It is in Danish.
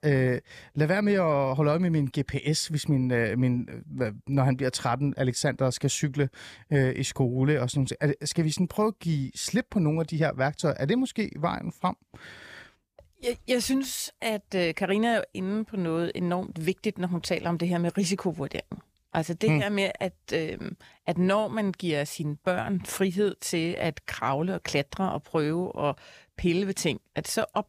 Uh, lad være med at holde øje med min GPS, hvis min... Uh, min uh, når han bliver 13, Alexander skal cykle uh, i skole og sådan noget. Det, skal vi sådan prøve at give slip på nogle af de her værktøjer? Er det måske vejen frem? Jeg, jeg synes, at Karina øh, er jo inde på noget enormt vigtigt, når hun taler om det her med risikovurdering. Altså det mm. her med, at, øh, at når man giver sine børn frihed til at kravle og klatre og prøve og pille ved ting, at så